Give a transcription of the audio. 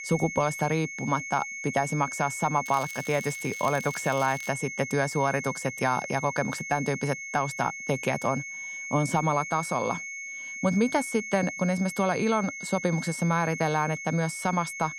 sukupuolesta riippumatta pitäisi maksaa sama palkka tietysti oletuksella, että sitten työsuoritukset ja, ja kokemukset, tämän tyyppiset taustatekijät on, on samalla tasolla. Mutta mitä sitten, kun esimerkiksi tuolla ILON sopimuksessa määritellään, että myös samasta,